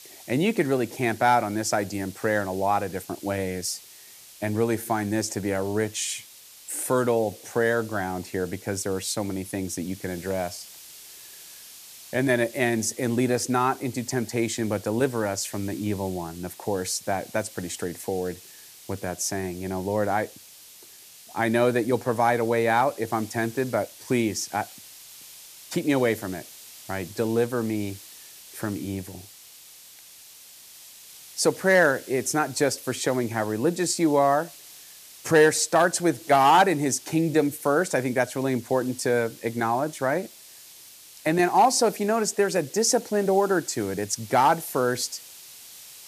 And you could really camp out on this idea in prayer in a lot of different ways and really find this to be a rich, fertile prayer ground here because there are so many things that you can address. And then it ends and lead us not into temptation, but deliver us from the evil one. And of course, that that's pretty straightforward what that's saying. You know, Lord, I. I know that you'll provide a way out if I'm tempted, but please uh, keep me away from it, right? Deliver me from evil. So, prayer, it's not just for showing how religious you are. Prayer starts with God and His kingdom first. I think that's really important to acknowledge, right? And then also, if you notice, there's a disciplined order to it it's God first,